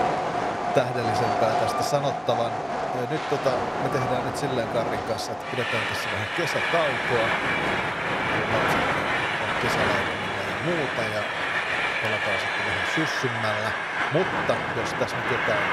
tähdellisempää tästä sanottavan. Nyt tota, me tehdään nyt silleen Karin kanssa, että pidetään tässä vähän kesätaukoa, kun lapsetkin on, on kesälaitumilla ja muuta, ja palataan sitten vähän syssymällä. Mutta jos tässä nyt jotain